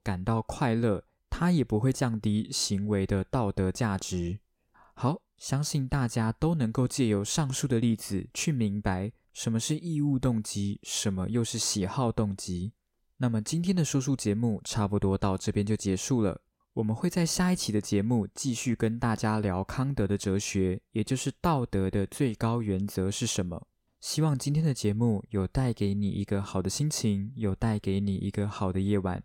感到快乐，它也不会降低行为的道德价值。好，相信大家都能够借由上述的例子去明白什么是义务动机，什么又是喜好动机。那么今天的说书节目差不多到这边就结束了。我们会在下一期的节目继续跟大家聊康德的哲学，也就是道德的最高原则是什么。希望今天的节目有带给你一个好的心情，有带给你一个好的夜晚